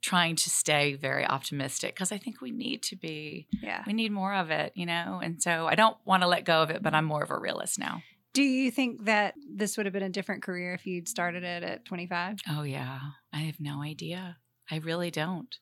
trying to stay very optimistic because I think we need to be, yeah. we need more of it, you know. And so I don't want to let go of it, but I'm more of a realist now. Do you think that this would have been a different career if you'd started it at 25? Oh yeah, I have no idea. I really don't.